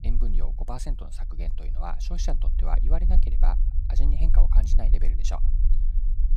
塩分量5%の削減というのは消費者にとっては言われなければ味に変化を感じないレベルでしょう